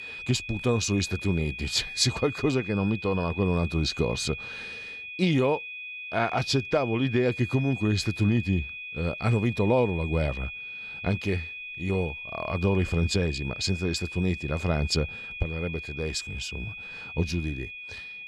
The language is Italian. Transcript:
che sputtano sugli Stati Uniti cioè, c'è qualcosa che non mi torna, ma quello è un altro discorso io eh, accettavo l'idea che comunque gli Stati Uniti eh, hanno vinto loro la guerra, anche io adoro i francesi, ma senza gli Stati Uniti la Francia parlerebbe tedesco insomma, o giù di lì